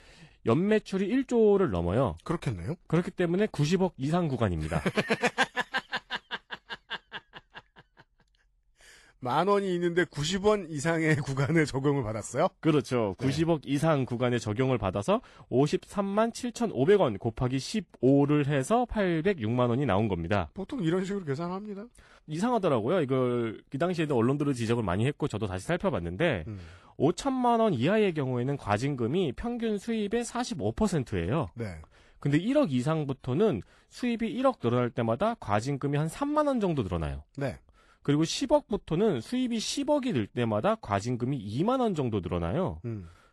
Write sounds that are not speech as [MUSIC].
연 매출이 1조를 넘어요. 그렇겠네요. 그렇기 때문에 90억 이상 구간입니다. [LAUGHS] 만 원이 있는데 90원 이상의 구간에 적용을 받았어요? 그렇죠. 네. 90억 이상 구간에 적용을 받아서 537,500원 곱하기 15를 해서 806만 원이 나온 겁니다. 보통 이런 식으로 계산합니다. 이상하더라고요. 이걸 그 당시에도 언론들은 지적을 많이 했고 저도 다시 살펴봤는데 음. 5천만 원 이하의 경우에는 과징금이 평균 수입의 45%예요. 네. 근데 1억 이상부터는 수입이 1억 늘어날 때마다 과징금이 한 3만 원 정도 늘어나요. 네. 그리고 10억부터는 수입이 10억이 될 때마다 과징금이 2만 원 정도 늘어나요. 음.